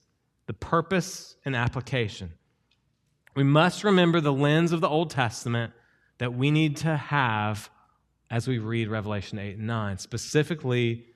the purpose and application. We must remember the lens of the Old Testament that we need to have. As we read Revelation 8 and 9, specifically